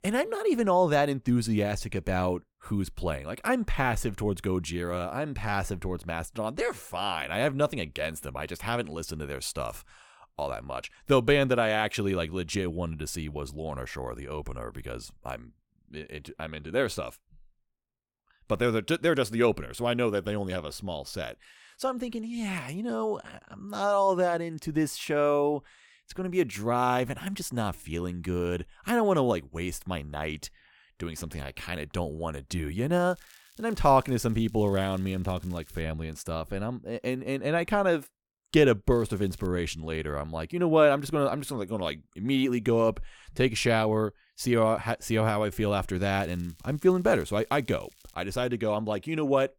and I'm not even all that enthusiastic about who's playing like I'm passive towards Gojira I'm passive towards Mastodon they're fine I have nothing against them I just haven't listened to their stuff all that much the band that I actually like legit wanted to see was Lorna Shore the opener because I'm it, I'm into their stuff but they the, they're just the opener so I know that they only have a small set so I'm thinking yeah, you know, I'm not all that into this show. It's going to be a drive and I'm just not feeling good. I don't want to like waste my night doing something I kind of don't want to do, you know? Then I'm talking to some people around me, I'm talking to like family and stuff and I'm and, and and I kind of get a burst of inspiration later. I'm like, "You know what? I'm just going to I'm just going to like, going to, like immediately go up, take a shower, see how, how see how, how I feel after that and I'm feeling better." So I I go. I decide to go. I'm like, "You know what?